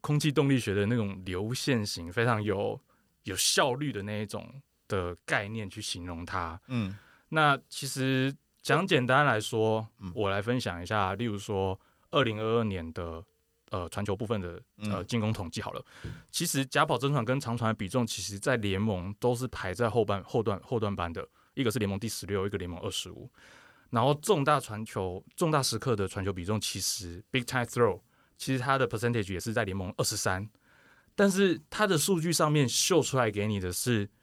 空气动力学的那种流线型，非常有有效率的那一种的概念去形容它。嗯，那其实讲简单来说、嗯，我来分享一下，例如说二零二二年的呃传球部分的呃进攻统计好了，嗯、其实假跑、真传跟长传的比重，其实在联盟都是排在后半后段后段班的，一个是联盟第十六，一个联盟二十五。然后重大传球、重大时刻的传球比重，其实 big time throw，其实它的 percentage 也是在联盟二十三，但是它的数据上面秀出来给你的是